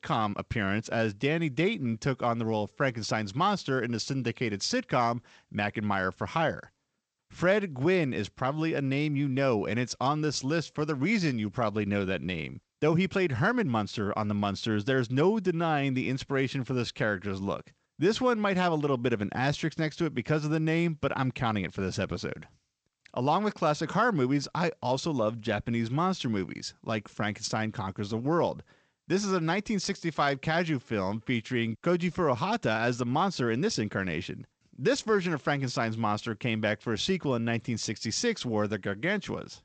appearance as Danny Dayton took on the role of Frankenstein's monster in the syndicated sitcom *Mack and Meyer for Hire*. Fred Gwynn is probably a name you know, and it's on this list for the reason you probably know that name. Though he played Herman Munster on *The Munsters*, there's no denying the inspiration for this character's look. This one might have a little bit of an asterisk next to it because of the name, but I'm counting it for this episode. Along with classic horror movies, I also love Japanese monster movies, like Frankenstein Conquers the World. This is a 1965 Kaju film featuring Koji Furohata as the monster in this incarnation. This version of Frankenstein's monster came back for a sequel in 1966, War of the Gargantuas.